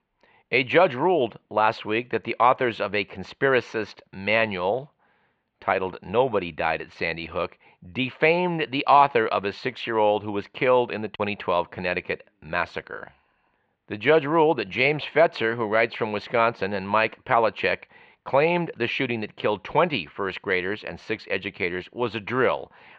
a judge ruled last week that the authors of a conspiracist manual titled Nobody Died at Sandy Hook defamed the author of a six-year-old who was killed in the twenty twelve Connecticut massacre. The judge ruled that James Fetzer, who writes from Wisconsin and Mike Palachek, claimed the shooting that killed 20 first graders and six educators was a drill,